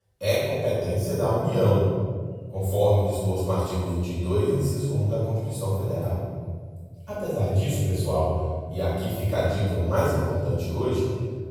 é competência da União, conforme o disposto no artigo 22, inciso 1 da Constituição Federal. Apesar disso, pessoal. E aqui fica a dica mais importante hoje: